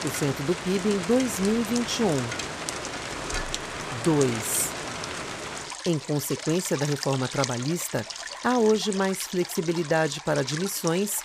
em 2021. 2. Em consequência da reforma trabalhista, há hoje mais flexibilidade para admissões